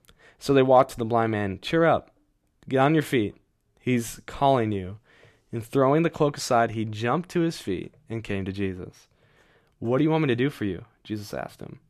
So they walked to the blind man. "Cheer up. Get on your feet. He's calling you." And throwing the cloak aside, he jumped to his feet and came to Jesus. "What do you want me to do for you?" Jesus asked him.